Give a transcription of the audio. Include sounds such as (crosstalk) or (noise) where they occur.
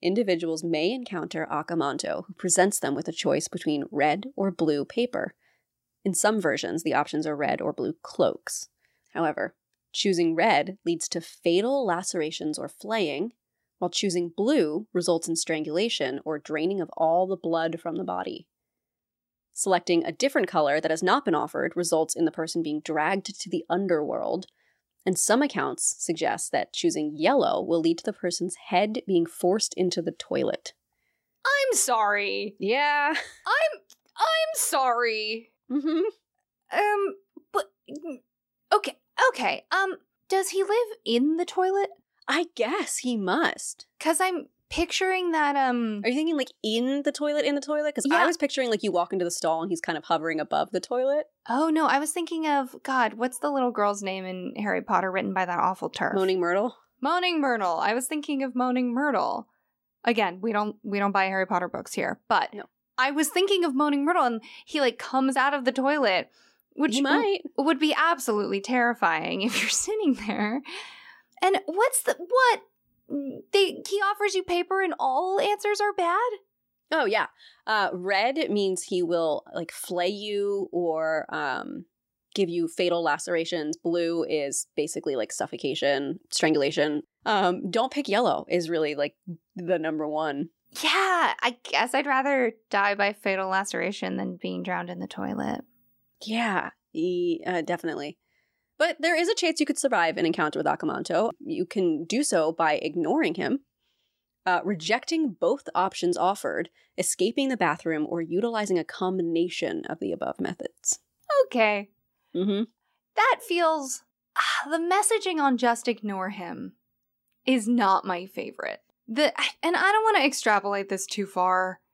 individuals may encounter Akamanto, who presents them with a choice between red or blue paper. In some versions, the options are red or blue cloaks. However, Choosing red leads to fatal lacerations or flaying while choosing blue results in strangulation or draining of all the blood from the body. selecting a different color that has not been offered results in the person being dragged to the underworld, and some accounts suggest that choosing yellow will lead to the person's head being forced into the toilet. i'm sorry yeah (laughs) i'm I'm sorry mm-hmm um but okay. Okay. Um does he live in the toilet? I guess he must. Cuz I'm picturing that um are you thinking like in the toilet in the toilet cuz yeah. I was picturing like you walk into the stall and he's kind of hovering above the toilet? Oh no, I was thinking of God, what's the little girl's name in Harry Potter written by that awful turf? Moaning Myrtle. Moaning Myrtle. I was thinking of Moaning Myrtle. Again, we don't we don't buy Harry Potter books here. But no. I was thinking of Moaning Myrtle and he like comes out of the toilet. Which he might would be absolutely terrifying if you're sitting there. And what's the what they, he offers you paper and all answers are bad? Oh, yeah. Uh, red means he will like flay you or um, give you fatal lacerations. Blue is basically like suffocation, strangulation. Um, don't pick yellow is really like the number one. Yeah, I guess I'd rather die by fatal laceration than being drowned in the toilet. Yeah, he, uh, definitely. But there is a chance you could survive an encounter with Akamanto. You can do so by ignoring him, uh, rejecting both options offered, escaping the bathroom, or utilizing a combination of the above methods. Okay. Mm-hmm. That feels. Uh, the messaging on just ignore him is not my favorite. The And I don't want to extrapolate this too far.